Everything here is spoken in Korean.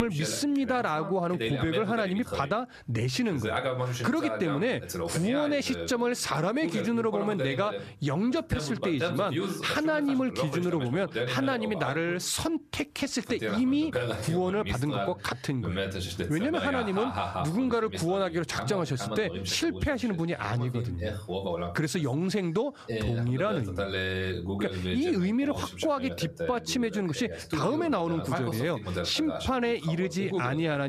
믿습니다라고 하는 고백을 하나님이 받아내시는 거예요. 그렇기 때문에 구원의 시점을 사람의 기준으로 보면 내가 영접했을 때이지만 하나님을 기준으로 보면 하나님이 나를 선택했을 때 이미 구원을 받은 것과 같은 거예요 왜냐하면 하나님은 누군가를 구원하기로 작정하셨을 때 실패하시는 분이 아니거든요 그래서 영생도 동일한 의미예요. 이 의미를 확고하게 뒷받침해 주는 것이 다음에 나오는 구절이에요. 심판에 이르지